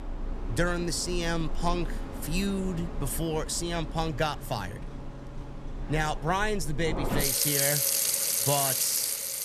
during the CM Punk feud before CM Punk got fired. Now, Brian's the baby face here, but.